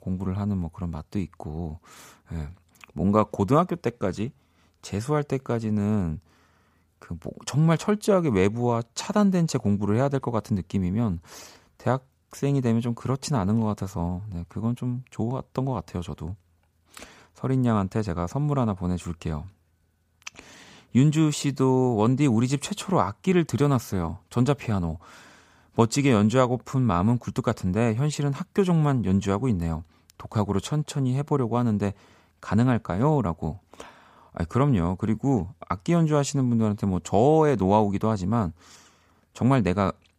공부를 하는 뭐 그런 맛도 있고. 네, 뭔가 고등학교 때까지, 재수할 때까지는 그뭐 정말 철저하게 외부와 차단된 채 공부를 해야 될것 같은 느낌이면, 대학생이 되면 좀 그렇진 않은 것 같아서, 네, 그건 좀 좋았던 것 같아요. 저도. 서린양한테 제가 선물 하나 보내줄게요. 윤주 씨도 원디 우리 집 최초로 악기를 들여놨어요. 전자피아노. 멋지게 연주하고픈 마음은 굴뚝 같은데, 현실은 학교 종만 연주하고 있네요. 독학으로 천천히 해보려고 하는데, 가능할까요? 라고. 아 그럼요. 그리고 악기 연주하시는 분들한테 뭐 저의 노하우기도 하지만, 정말 내가